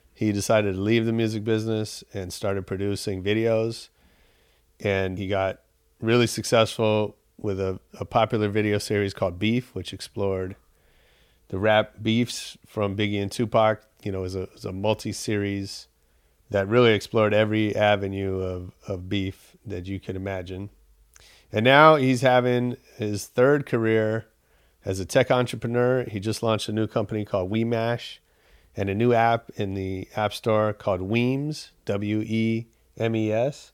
he decided to leave the music business and started producing videos. And he got really successful with a, a popular video series called Beef, which explored the rap beefs from Biggie and Tupac. You know, it was a, a multi series that really explored every avenue of, of beef that you could imagine. And now he's having his third career. As a tech entrepreneur, he just launched a new company called WeMash and a new app in the app store called Weems, W-E-M-E-S,